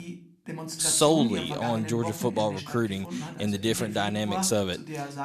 solely on georgia football recruiting and the different dynamics of it